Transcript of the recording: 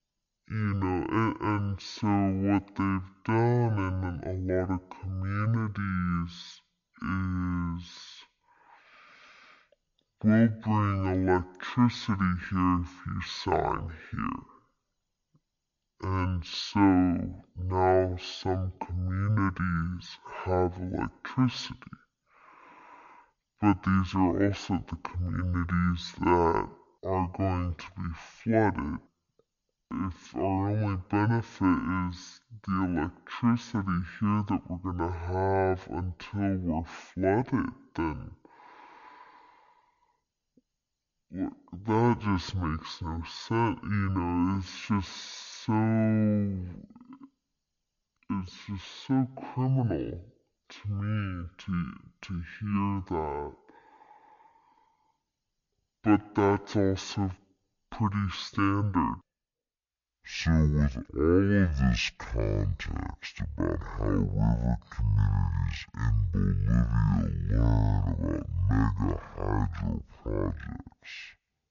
You know, and, and so what they've done in a lot of communities is we'll bring electricity here if you sign here. And so now some communities have electricity. But these are also the communities that are going to be flooded. If our only benefit is the electricity here that we're gonna have until we're flooded, then look, that just makes no sense. You know, it's just so it's just so criminal to me to to hear that. But that's also pretty standard. So with all of this context about how river communities in Bolivia learn about mega hydro projects,